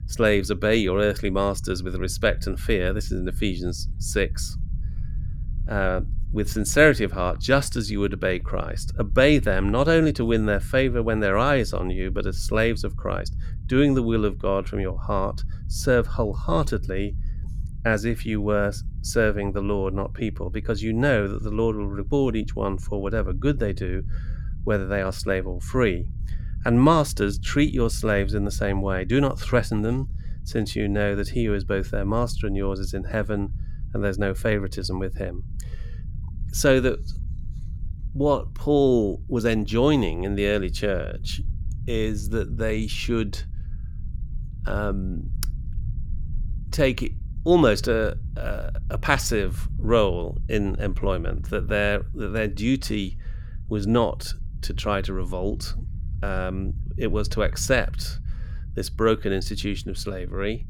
"Slaves, obey your earthly masters with respect and fear." This is in Ephesians six. Uh, with sincerity of heart, just as you would obey Christ, obey them not only to win their favor when their eyes on you, but as slaves of Christ, doing the will of God from your heart. Serve wholeheartedly, as if you were serving the Lord, not people, because you know that the Lord will reward each one for whatever good they do, whether they are slave or free. And masters, treat your slaves in the same way. Do not threaten them, since you know that he who is both their master and yours is in heaven, and there's no favoritism with him. So that what Paul was enjoining in the early church is that they should um, take almost a, a, a passive role in employment; that their that their duty was not to try to revolt, um, it was to accept this broken institution of slavery,